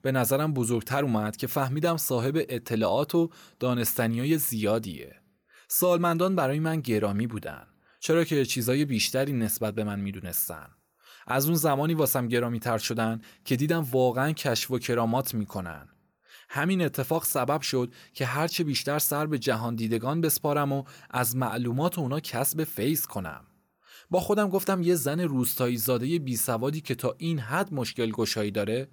به نظرم بزرگتر اومد که فهمیدم صاحب اطلاعات و دانستانی های زیادیه. سالمندان برای من گرامی بودن. چرا که چیزای بیشتری نسبت به من میدونستن. از اون زمانی واسم گرامی تر شدن که دیدم واقعا کشف و کرامات میکنن. همین اتفاق سبب شد که هرچه بیشتر سر به جهاندیدگان بسپارم و از معلومات اونا کسب فیز کنم. با خودم گفتم یه زن روستایی زاده بی سوادی که تا این حد مشکل گشایی داره